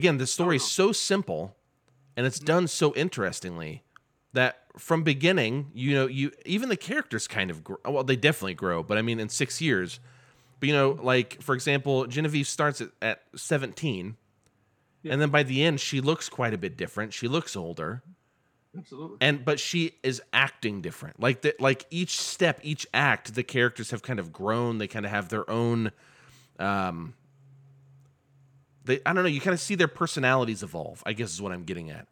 the story is so simple, and it's mm-hmm. done so interestingly. That from beginning, you know, you even the characters kind of grow well, they definitely grow, but I mean in six years. But you know, like for example, Genevieve starts at, at seventeen, yeah. and then by the end, she looks quite a bit different. She looks older. Absolutely. And but she is acting different. Like that like each step, each act, the characters have kind of grown. They kind of have their own um they I don't know, you kind of see their personalities evolve, I guess is what I'm getting at.